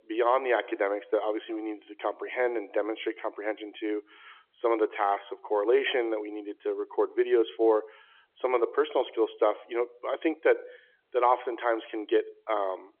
beyond the academics that obviously we needed to comprehend and demonstrate comprehension to, some of the tasks of correlation that we needed to record videos for. Some of the personal skill stuff, you know, I think that that oftentimes can get um,